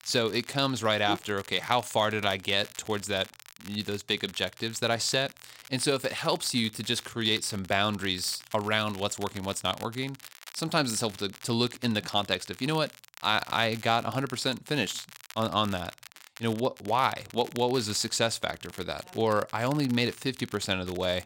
So it comes right after. Okay, how far did I get towards that? those big objectives that I set. And so if it helps you to just create some boundaries around what's working, what's not working, sometimes it's helpful to, to look in the context of, you know what, I, I got hundred percent finished on, on that. You know, what why? What what was the success factor for that? Or I only made it 50% of the way,